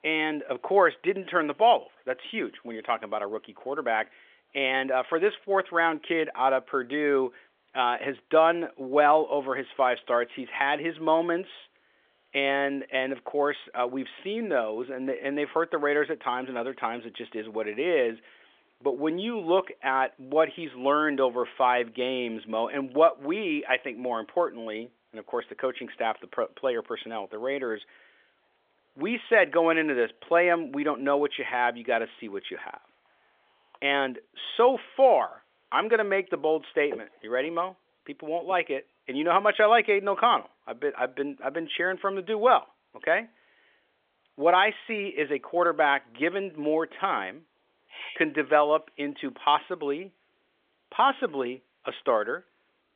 and of course, didn't turn the ball over. That's huge when you're talking about a rookie quarterback. And uh, for this fourth-round kid out of Purdue, uh, has done well over his five starts. He's had his moments, and and of course, uh, we've seen those, and the, and they've hurt the Raiders at times. And other times, it just is what it is. But when you look at what he's learned over five games, Mo, and what we, I think more importantly, and of course the coaching staff, the player personnel at the Raiders, we said going into this play him. We don't know what you have. You got to see what you have. And so far, I'm going to make the bold statement. You ready, Mo? People won't like it. And you know how much I like Aiden O'Connell. I've been, I've been, I've been cheering for him to do well. Okay. What I see is a quarterback given more time can develop into possibly possibly a starter